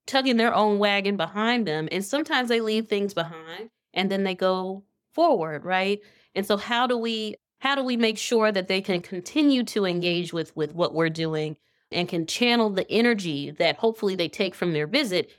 tugging their own wagon behind them and sometimes they leave things behind and then they go forward right and so how do we how do we make sure that they can continue to engage with with what we're doing and can channel the energy that hopefully they take from their visit